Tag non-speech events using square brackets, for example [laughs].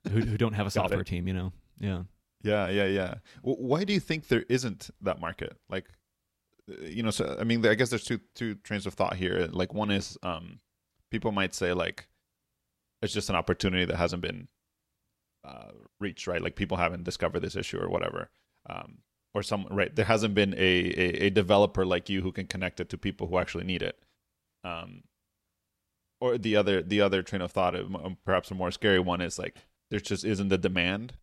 who who don't have a [laughs] software it. team, you know. Yeah. Yeah, yeah, yeah. Well, why do you think there isn't that market? Like, you know, so I mean, I guess there's two two trains of thought here. Like, one is um people might say like it's just an opportunity that hasn't been uh, reached right like people haven't discovered this issue or whatever um, or some right there hasn't been a, a a developer like you who can connect it to people who actually need it um, or the other the other train of thought perhaps a more scary one is like there's just isn't the demand